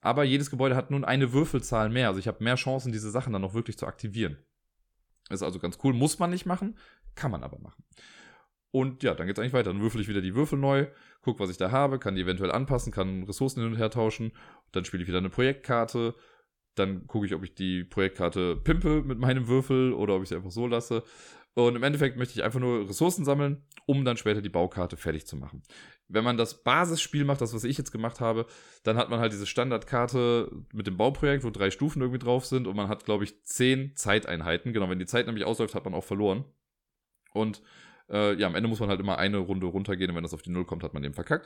aber jedes Gebäude hat nun eine Würfelzahl mehr. Also ich habe mehr Chancen, diese Sachen dann noch wirklich zu aktivieren. ist also ganz cool, muss man nicht machen, kann man aber machen. Und ja, dann geht es eigentlich weiter. Dann würfel ich wieder die Würfel neu, guck, was ich da habe, kann die eventuell anpassen, kann Ressourcen hin und her tauschen, und dann spiele ich wieder eine Projektkarte. Dann gucke ich, ob ich die Projektkarte pimpe mit meinem Würfel oder ob ich sie einfach so lasse. Und im Endeffekt möchte ich einfach nur Ressourcen sammeln, um dann später die Baukarte fertig zu machen. Wenn man das Basisspiel macht, das was ich jetzt gemacht habe, dann hat man halt diese Standardkarte mit dem Bauprojekt, wo drei Stufen irgendwie drauf sind und man hat, glaube ich, zehn Zeiteinheiten. Genau, wenn die Zeit nämlich ausläuft, hat man auch verloren. Und, ja, am Ende muss man halt immer eine Runde runtergehen und wenn das auf die Null kommt, hat man eben verkackt.